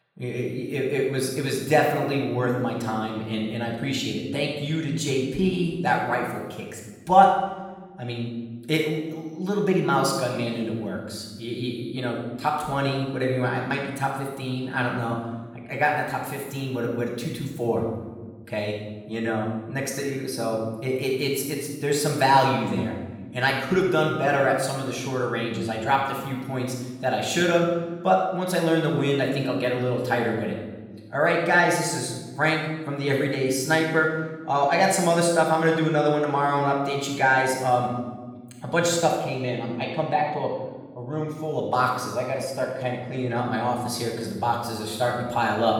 It, it, it, was, it was definitely worth my time and, and I appreciate it. Thank you to JP. That rifle kicks butt. I mean, it little bitty mouse gunman and it works. You, you, you know top twenty whatever you want. It might be top fifteen. I don't know. I, I got in a top fifteen with a, with a two two four. Okay, you know next to you. So it, it it's it's there's some value there. And I could have done better at some of the shorter ranges. I dropped a few points that I should have. But once I learn the wind, I think I'll get a little tighter with it. All right, guys, this is Frank from the Everyday Sniper. Uh, I got some other stuff. I'm going to do another one tomorrow and update you guys. Um, a bunch of stuff came in. I'm, I come back to a, a room full of boxes. I got to start kind of cleaning out my office here because the boxes are starting to pile up.